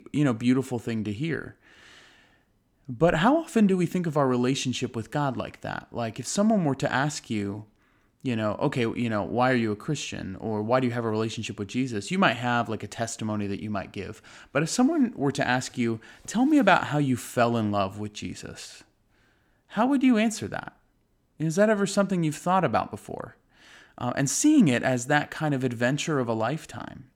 you know, beautiful thing to hear. But how often do we think of our relationship with God like that? Like, if someone were to ask you, you know, okay, you know, why are you a Christian? Or why do you have a relationship with Jesus? You might have like a testimony that you might give. But if someone were to ask you, tell me about how you fell in love with Jesus, how would you answer that? Is that ever something you've thought about before? Uh, And seeing it as that kind of adventure of a lifetime,